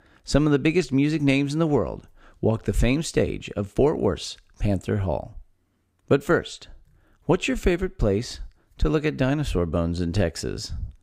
some of the biggest music names in the world walked the famed stage of Fort Worth's Panther Hall. But first, what's your favorite place to look at dinosaur bones in Texas?